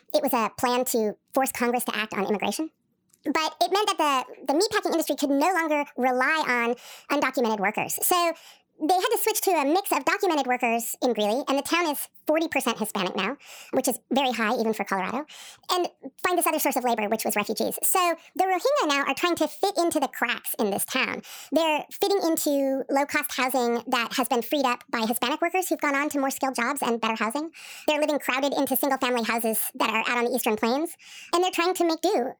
It was a plan to force Congress to act on immigration, but it meant that the the meatpacking industry could no longer rely on undocumented workers. So. They had to switch to a mix of documented workers in Greeley, and the town is 40% Hispanic now, which is very high even for Colorado, and find this other source of labor, which was refugees. So the Rohingya now are trying to fit into the cracks in this town. They're fitting into low cost housing that has been freed up by Hispanic workers who've gone on to more skilled jobs and better housing they're living crowded into single family houses that are out on the eastern plains and they're trying to make do